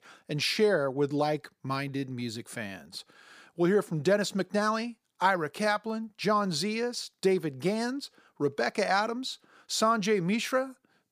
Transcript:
and share with like-minded music fans we'll hear from dennis mcnally ira kaplan john zias david gans rebecca adams sanjay mishra